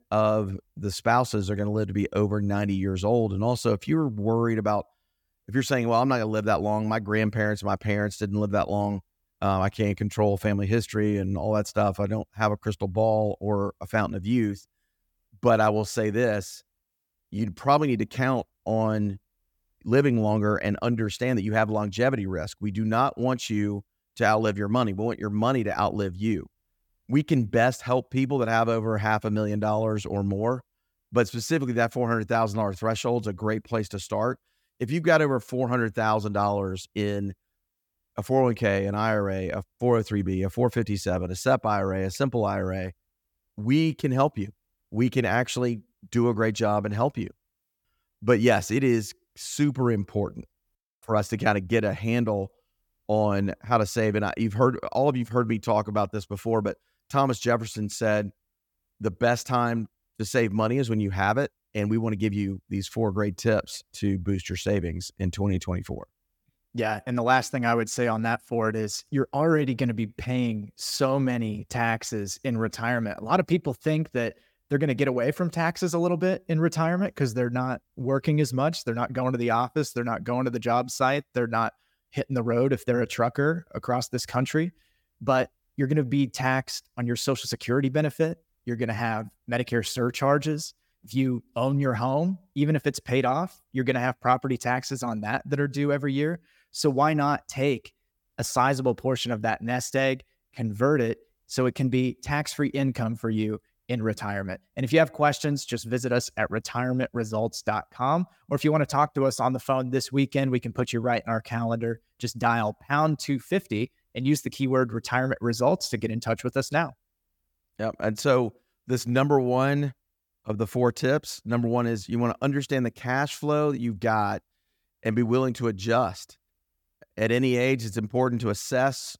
of the spouses are going to live to be over 90 years old. And also, if you're worried about, if you're saying, well, I'm not going to live that long, my grandparents, my parents didn't live that long. Uh, I can't control family history and all that stuff. I don't have a crystal ball or a fountain of youth. But I will say this you'd probably need to count on living longer and understand that you have longevity risk. We do not want you to outlive your money. We want your money to outlive you. We can best help people that have over half a million dollars or more. But specifically, that $400,000 threshold is a great place to start. If you've got over $400,000 in, a 401k, an IRA, a 403b, a 457, a SEP IRA, a simple IRA, we can help you. We can actually do a great job and help you. But yes, it is super important for us to kind of get a handle on how to save. And I, you've heard, all of you've heard me talk about this before, but Thomas Jefferson said the best time to save money is when you have it. And we want to give you these four great tips to boost your savings in 2024 yeah and the last thing i would say on that ford is you're already going to be paying so many taxes in retirement a lot of people think that they're going to get away from taxes a little bit in retirement because they're not working as much they're not going to the office they're not going to the job site they're not hitting the road if they're a trucker across this country but you're going to be taxed on your social security benefit you're going to have medicare surcharges if you own your home even if it's paid off you're going to have property taxes on that that are due every year so why not take a sizable portion of that nest egg convert it so it can be tax-free income for you in retirement and if you have questions just visit us at retirementresults.com or if you want to talk to us on the phone this weekend we can put you right in our calendar just dial pound 250 and use the keyword retirement results to get in touch with us now yep and so this number one of the four tips number one is you want to understand the cash flow that you've got and be willing to adjust at any age, it's important to assess